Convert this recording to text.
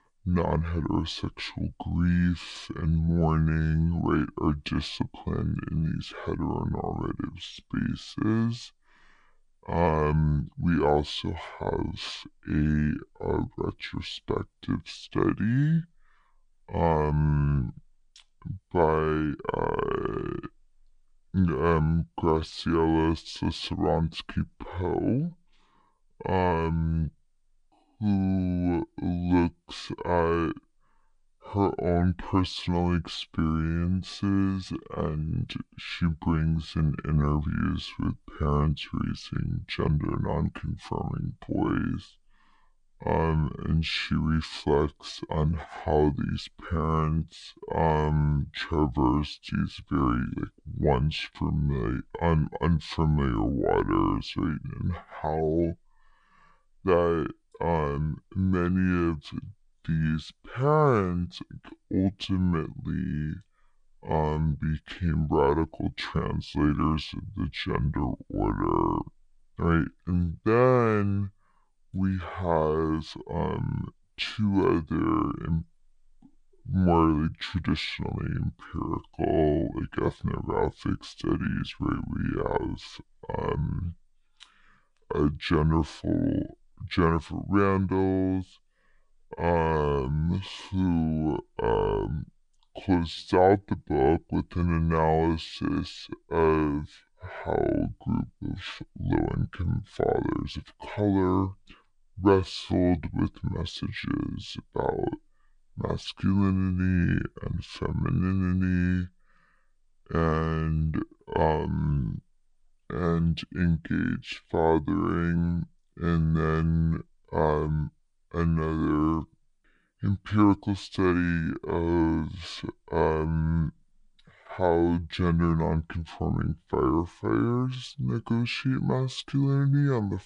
non heterosexual grief and mourning, right, are disciplined in these heteronormative spaces. Um, we also have a, a retrospective study um, by uh, um, Graciela Szeranski Poe, um, who looks at her own personal experiences, and she brings in interviews with parents raising gender non-confirming boys. Um, and she reflects on how these parents um, traversed these very, like, once famili- un- unfamiliar waters, right? And how that um, many of these parents like, ultimately um, became radical translators of the gender order, right? And then we have um, two other, imp- more like traditionally empirical, like ethnographic studies, right? We have um, uh, Jennifer Jennifer Randalls um, who um, closed out the book with an analysis of how a group of low-income fathers of color wrestled with messages about masculinity and femininity and, um, and engaged fathering. and then um, another empirical study of um, how gender nonconforming firefighters negotiate masculinity on the